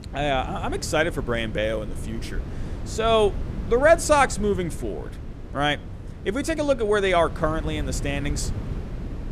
uh, i'm excited for brian Bayo in the future so the red sox moving forward right if we take a look at where they are currently in the standings